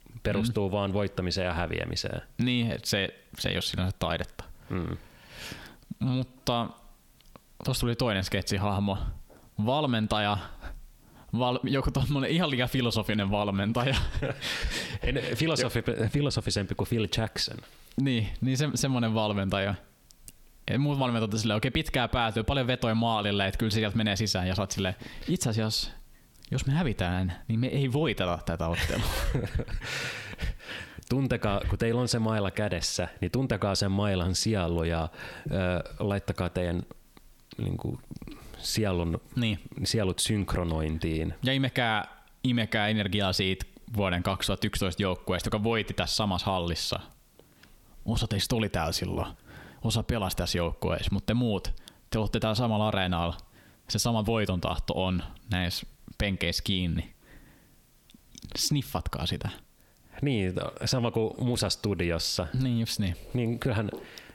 perustuu mm. vaan voittamiseen ja häviämiseen. Niin, se, se ei ole sinänsä taidetta. Mm. Mutta tuossa tuli toinen sketsihahmo, hahmo valmentaja. Val, joku tuommoinen ihan liian filosofinen valmentaja. En, filosofi, filosofisempi kuin Phil Jackson. Niin, niin se, semmoinen valmentaja. En, muut valmentajat sille, okei, pitkää päätyä, paljon vetoja maalille, että kyllä sieltä menee sisään ja sille, itse asiassa, jos me hävitään, niin me ei voiteta tätä ottelua. Tuntekaa, kun teillä on se maila kädessä, niin tuntekaa sen mailan sielu ja äh, laittakaa teidän niin kuin, Siellun, niin. sielut synkronointiin. Ja imekää, imekää energiaa siitä vuoden 2011 joukkueesta, joka voitti tässä samassa hallissa. Osa teistä oli täällä silloin. Osa pelasi tässä joukkueessa, mutta te muut, te olette täällä samalla areenalla. Se sama voiton tahto on näissä penkeissä kiinni. Sniffatkaa sitä. Niin, sama kuin Musa Studiossa. Niin, just niin. Niin kyllähän,